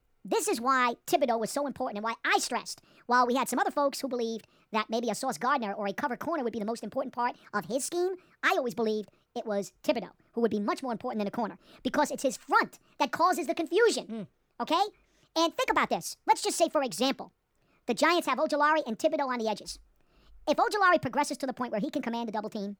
This is why Thibodeau was so important and why I stressed while we had some other folks who believed that maybe a sauce gardener or a cover corner would be the most important part of his scheme. I always believed it was Thibodeau. Who would be much more important than a corner, because it's his front that causes the confusion. Mm. Okay, and think about this. Let's just say, for example, the Giants have ogilari and Thibodeau on the edges. If ogilari progresses to the point where he can command a double team,